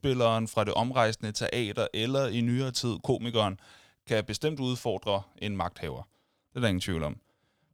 fra det omrejsende teater eller i nyere tid komikeren kan bestemt udfordre en magthaver. Det er der ingen tvivl om.